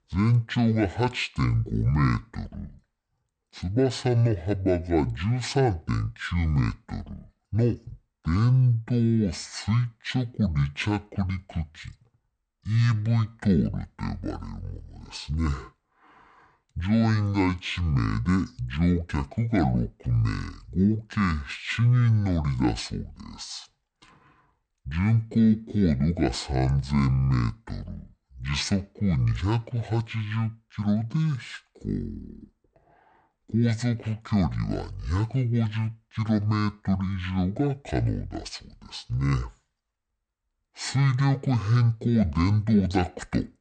全長が8.5メートル、翼の幅が13.9メートルの電動垂直離着陸機、EV トールと呼ばれるものですね。乗員が1名で乗客が6名、合計7人乗りだそうです。巡航高度が3000メートル、時速280キロで飛行。航続距離は 250km 以上が可能だそうですね。水力変更電動ダクト